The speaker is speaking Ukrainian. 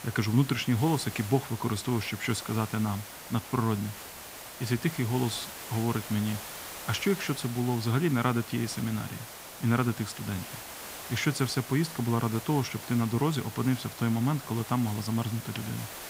я кажу, внутрішній голос, який Бог використовує, щоб щось сказати нам, надприродньо. І цей тихий голос говорить мені: а що якщо це було взагалі не ради тієї семінарії і не ради тих студентів? Якщо ця вся поїздка була ради того, щоб ти на дорозі опинився в той момент, коли там могла замерзнути людина.